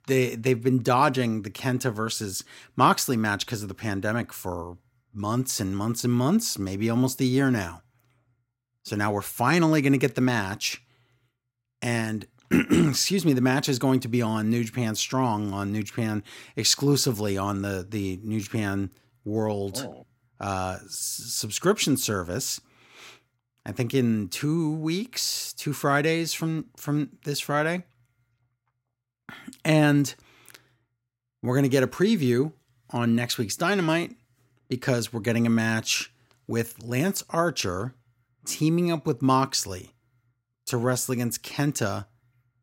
they they've been dodging the Kenta versus Moxley match because of the pandemic for months and months and months, maybe almost a year now. So now we're finally going to get the match, and excuse me, the match is going to be on New Japan Strong on New Japan exclusively on the the New Japan World. Oh. Uh, s- subscription service i think in two weeks two fridays from from this friday and we're going to get a preview on next week's dynamite because we're getting a match with lance archer teaming up with moxley to wrestle against kenta